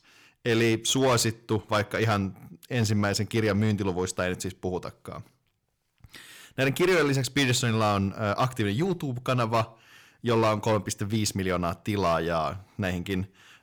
eli suosittu, vaikka ihan ensimmäisen kirjan myyntiluvuista ei nyt siis puhutakaan. Näiden kirjojen lisäksi Petersonilla on aktiivinen YouTube-kanava, jolla on 3,5 miljoonaa tilaa, ja näihinkin